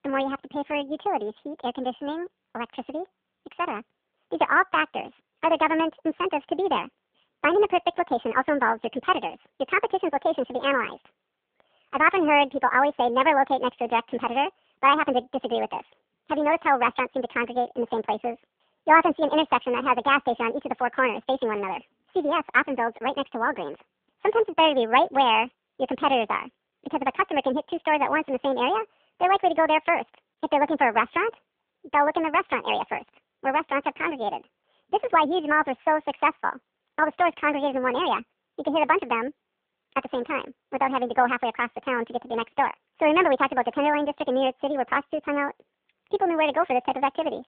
the more you have to pay for utilities, heat, air conditioning, electricity, etc. These are all factors. Are there government incentives to be there? Finding the perfect location also involves your competitors. Your competition's location should be analyzed. I've often heard people always say never locate next to a direct competitor, but I happen to disagree with this. Have you noticed how restaurants seem to congregate in the same places? You'll often see an intersection that has a gas station on each of the four corners facing one another. CVS often builds right next to Walgreens. Sometimes it's better to be right where your competitors are, because if a customer can hit two stores at once in the same area, they're likely to go there first. If they're looking for a restaurant, they'll look in the restaurant area first, where restaurants have congregated. This is why huge malls were so successful. All the stores congregated in one area. You could hit a bunch of them at the same time without having to go halfway across the town to get to the next store. So remember, we talked about the Tenderloin District in New York City where prostitutes hung out? People knew where to go for this type of activity